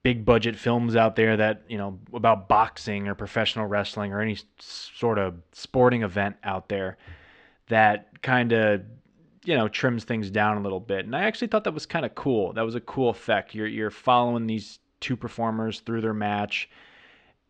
big budget films out there that, you know, about boxing or professional wrestling or any sort of sporting event out there that kind of, you know, trims things down a little bit. And I actually thought that was kind of cool. That was a cool effect. You're you're following these two performers through their match.